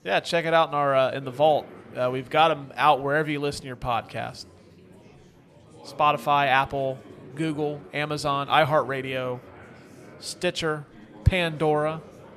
Yeah, check it out in our uh, in the vault. Uh, we've got them out wherever you listen to your podcast Spotify, Apple, Google, Amazon, iHeartRadio, Stitcher, Pandora.